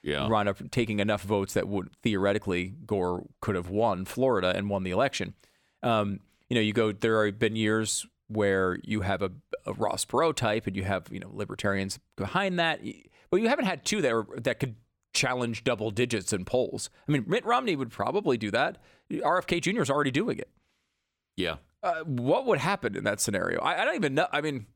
Yeah. run up, taking enough votes that would theoretically Gore could have won Florida and won the election. Um, you know, you go there have been years where you have a, a Ross Perot type and you have you know libertarians behind that, but you haven't had two that were, that could challenge double digits in polls. I mean, Mitt Romney would probably do that. RFK Junior is already doing it. Yeah, uh, what would happen in that scenario? I, I don't even know. I mean,